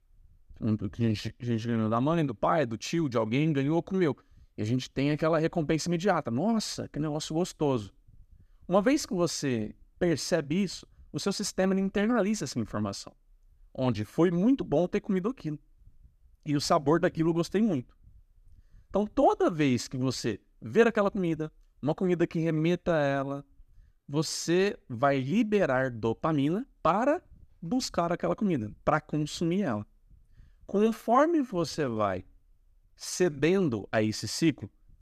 que a gente ganhou da mãe, do pai, do tio de alguém, ganhou, meu e a gente tem aquela recompensa imediata. Nossa, que negócio gostoso! Uma vez que você percebe isso, o seu sistema internaliza essa informação. Onde foi muito bom ter comido aquilo? e o sabor daquilo eu gostei muito então toda vez que você ver aquela comida uma comida que remeta a ela você vai liberar dopamina para buscar aquela comida para consumir ela conforme você vai cedendo a esse ciclo